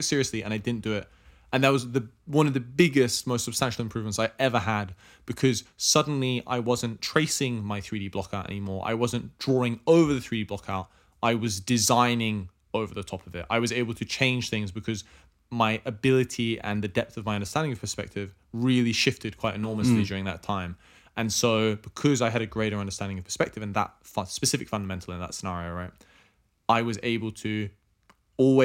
seriously and I didn't do it. And that was the one of the biggest most substantial improvements I ever had because suddenly I wasn't tracing my 3d block out anymore. I wasn't drawing over the 3d block out. I was designing over the top of it. I was able to change things because my ability and the depth of my understanding of perspective really shifted quite enormously mm. during that time. And so because I had a greater understanding of perspective and that specific fundamental in that scenario, right? i was able to